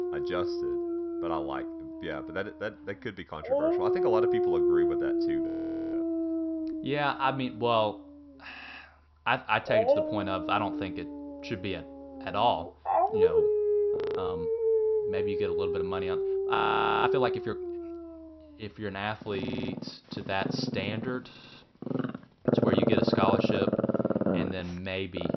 adjusted but I like yeah but that, that that could be controversial I think a lot of people agree with that too though yeah I mean well I, I take it to the point of I don't think it should be a, at all you know um, maybe you get a little bit of money on I feel like if you're if you're an athlete to that standard, it's where you get a scholarship, and then maybe